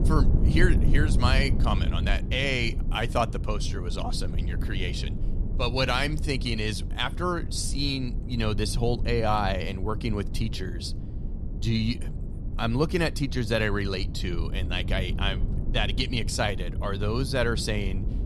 For here here's my comment on that. A, I thought the poster was awesome in your creation but what i'm thinking is after seeing you know this whole ai and working with teachers do you i'm looking at teachers that i relate to and like i i'm that get me excited are those that are saying